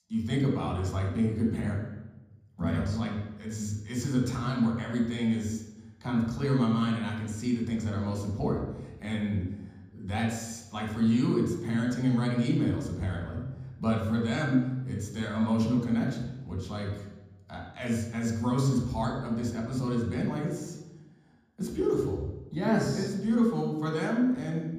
you think about is like being a good parent right, right. You know, it's like it's, this is a time where everything is kind of clear in my mind and i can see the things that are most important and that's like for you it's parenting and writing emails apparently but for them it's their emotional connection which like as as gross as part of this episode has been like it's it's beautiful yes it's, it's beautiful for them and